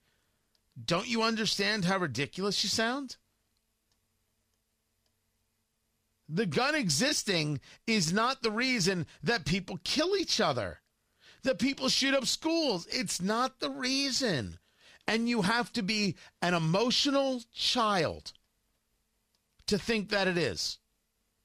Don't you understand how ridiculous you sound? The gun existing is not the reason that people kill each other, that people shoot up schools. It's not the reason. And you have to be an emotional child to think that it is.